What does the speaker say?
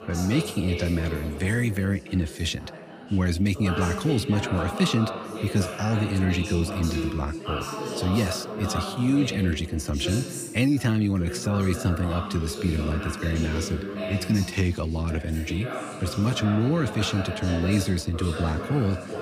but making antimatter is very, very inefficient. Whereas making a black hole is much more efficient because all the energy goes into the black hole. So yes, it's a huge energy consumption. Anytime you want to accelerate something up to the speed of light, that's very massive. It's going to take a lot of energy, but it's much more efficient to turn lasers into a black hole